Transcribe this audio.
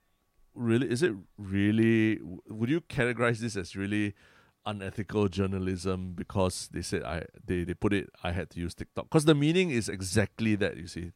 really, is it really? Would you categorize this as really unethical journalism because they said I they they put it I had to use TikTok because the meaning is exactly that. You see.